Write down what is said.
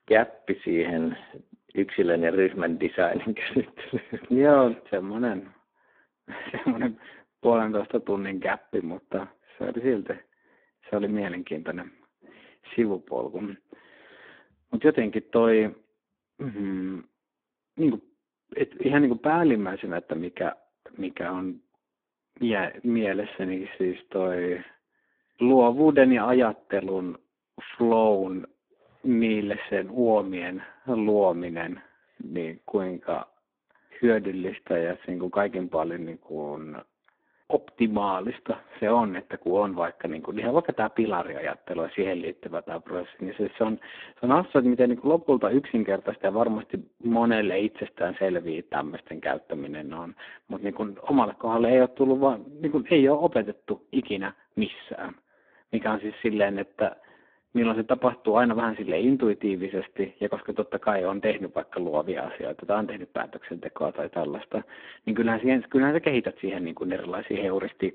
käppi siihen yksilön ja ryhmän designin käsittelyyn. Joo, semmoinen, semmoinen puolentoista tunnin käppi, mutta se oli silti se oli mielenkiintoinen sivupolku. Mutta jotenkin toi, mm, niinku, ihan niinku päällimmäisenä, että mikä, mikä on mie- mielessäni, siis toi luovuuden ja ajattelun flown niille sen uomien luominen, niin kuinka hyödyllistä ja niin kuin kaikin paljon niin kuin optimaalista se on, että kun on vaikka, niin kuin, ihan vaikka tämä pilariajattelu ja siihen liittyvä tämä prosessi, niin se, siis on, se on asso, että miten niin kuin lopulta yksinkertaista ja varmasti monelle itsestään selviää tämmöisten käyttäminen on, mutta niin kuin omalle kohdalle ei ole tullut vaan, niin kuin ei ole opetettu ikinä missään, mikä on siis silleen, että milloin se tapahtuu aina vähän sille intuitiivisesti, ja koska totta kai on tehnyt vaikka luovia asioita tai on tehnyt päätöksentekoa tai tällaista, niin kyllähän siihen, kyllähän sä kehität siihen niin kuin erilaisia